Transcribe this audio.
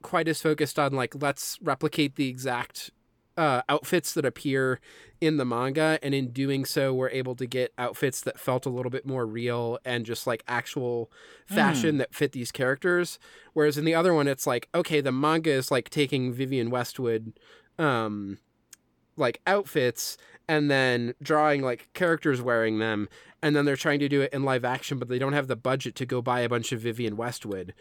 quite as focused on like let's replicate the exact uh outfits that appear in the manga. And in doing so were able to get outfits that felt a little bit more real and just like actual fashion mm. that fit these characters. Whereas in the other one it's like, okay, the manga is like taking Vivian Westwood um like outfits and then drawing like characters wearing them and then they're trying to do it in live action but they don't have the budget to go buy a bunch of Vivian Westwood.